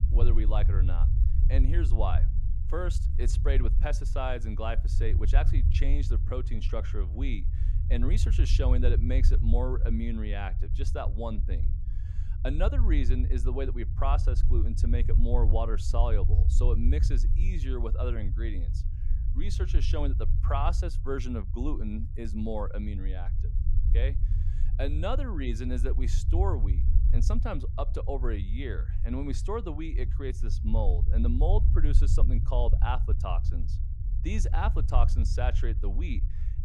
whether we like it or not. And here's why. First, it's sprayed with pesticides and glyphosate, which actually change the protein structure of wheat. And research is showing that it makes it more immune reactive, just that one thing. Another reason is the way that we process gluten to make it more water soluble, so it mixes easier with other ingredients. Research is showing that the processed version of gluten is more immune reactive. Okay. Another reason is that we store wheat. And sometimes up to over a year. And when we store the wheat, it creates this mold, and the mold produces something called aflatoxins. These aflatoxins saturate the wheat.